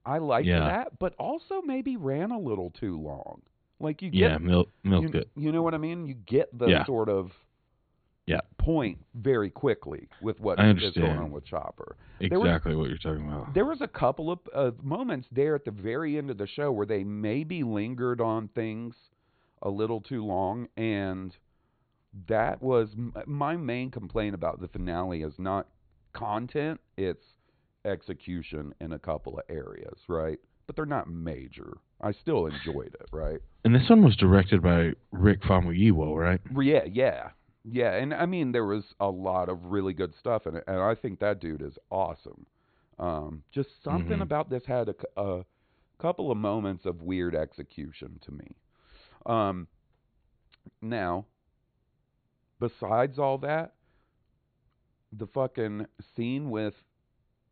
I like yeah. that, but also maybe ran a little too long. Like you get yeah, milk, milked you, it. You know what I mean? You get the yeah. sort of. Yeah. point very quickly with what's I understand. Is going on with chopper exactly was, what you're talking about there was a couple of, of moments there at the very end of the show where they maybe lingered on things a little too long and that was m- my main complaint about the finale is not content it's execution in a couple of areas right but they're not major i still enjoyed it right and this one was directed by rick famuyiwo right yeah yeah yeah, and I mean, there was a lot of really good stuff in it, and I think that dude is awesome. Um, just something mm-hmm. about this had a, a couple of moments of weird execution to me. Um, now, besides all that, the fucking scene with